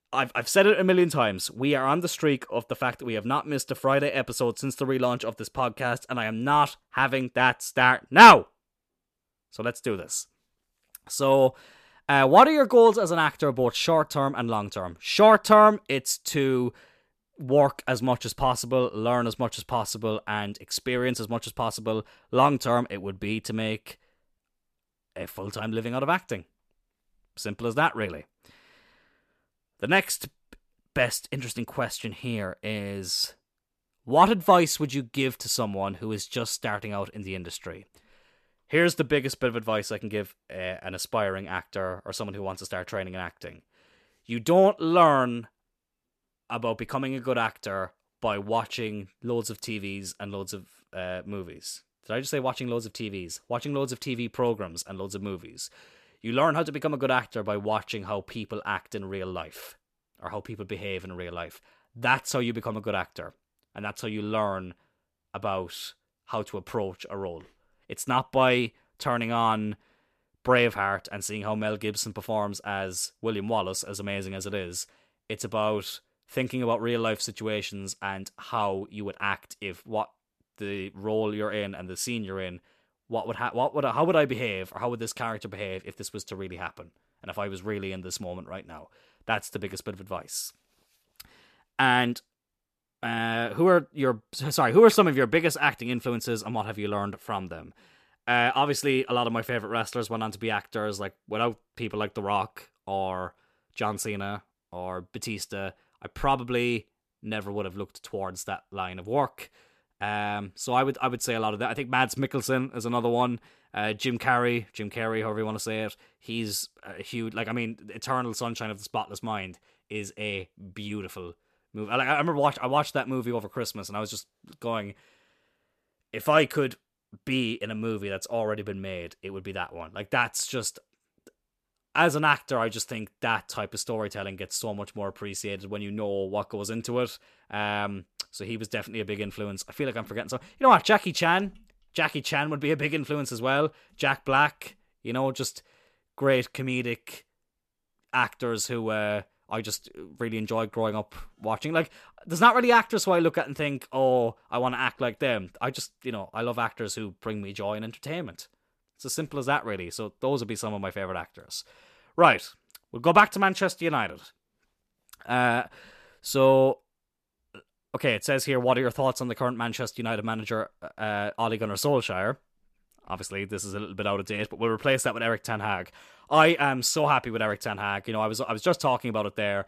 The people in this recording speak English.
I've I've said it a million times. We are on the streak of the fact that we have not missed a Friday episode since the relaunch of this podcast, and I am not having that start now. So let's do this. So. Uh what are your goals as an actor both short term and long term Short term it's to work as much as possible, learn as much as possible, and experience as much as possible. long term it would be to make a full time living out of acting. Simple as that really. The next best interesting question here is what advice would you give to someone who is just starting out in the industry? Here's the biggest bit of advice I can give uh, an aspiring actor or someone who wants to start training in acting. You don't learn about becoming a good actor by watching loads of TVs and loads of uh, movies. Did I just say watching loads of TVs? Watching loads of TV programs and loads of movies. You learn how to become a good actor by watching how people act in real life or how people behave in real life. That's how you become a good actor. And that's how you learn about how to approach a role. It's not by turning on Braveheart and seeing how Mel Gibson performs as William Wallace as amazing as it is. It's about thinking about real life situations and how you would act if what the role you're in and the scene you're in, what would ha- what would I, how would I behave or how would this character behave if this was to really happen and if I was really in this moment right now. That's the biggest bit of advice. And uh, who are your sorry who are some of your biggest acting influences and what have you learned from them uh, obviously a lot of my favorite wrestlers went on to be actors like without people like the Rock or John Cena or Batista I probably never would have looked towards that line of work um, so I would I would say a lot of that I think Mads Mikkelsen is another one uh Jim Carrey Jim Carrey however you want to say it he's a huge like I mean Eternal Sunshine of the Spotless Mind is a beautiful Movie. I remember watch. I watched that movie over Christmas, and I was just going. If I could be in a movie that's already been made, it would be that one. Like that's just as an actor, I just think that type of storytelling gets so much more appreciated when you know what goes into it. Um. So he was definitely a big influence. I feel like I'm forgetting. So you know what, Jackie Chan, Jackie Chan would be a big influence as well. Jack Black. You know, just great comedic actors who. were uh, I just really enjoyed growing up watching. Like, there's not really actors who I look at and think, oh, I want to act like them. I just, you know, I love actors who bring me joy and entertainment. It's as simple as that, really. So those would be some of my favourite actors. Right, we'll go back to Manchester United. Uh, so, okay, it says here, what are your thoughts on the current Manchester United manager, uh, Olly Gunnar Solskjaer? Obviously, this is a little bit out of date, but we'll replace that with Eric Ten Hag. I am so happy with Eric Ten Hag. You know, I was I was just talking about it there.